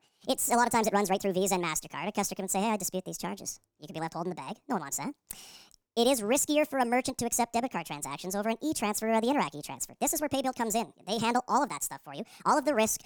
It's a lot of times it runs right through Visa and MasterCard. A customer can say, Hey, I dispute these charges. You could be left holding the bag. No one wants that. It is riskier for a merchant to accept debit card transactions over an e-transfer or uh, the Interac e-transfer. This is where PayBuilt comes in. They handle all of that stuff for you. All of the risk,